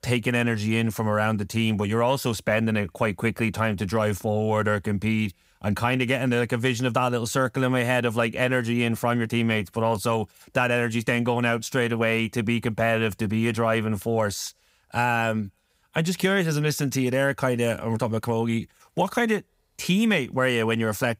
taking energy in from around the team, but you're also spending it quite quickly, time to drive forward or compete, and kind of getting like a vision of that little circle in my head of like energy in from your teammates, but also that energy's then going out straight away to be competitive, to be a driving force. Um I'm just curious as I'm listening to you there, kind of, and we're talking about Kamogi. What kind of Teammate, were you when you